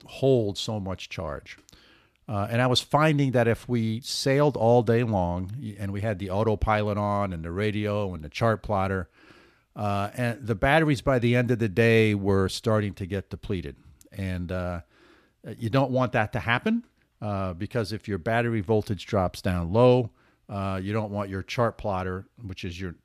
hold so much charge. Uh, and i was finding that if we sailed all day long and we had the autopilot on and the radio and the chart plotter, uh, and the batteries by the end of the day were starting to get depleted. and uh, you don't want that to happen uh, because if your battery voltage drops down low, uh, you don't want your chart plotter, which is your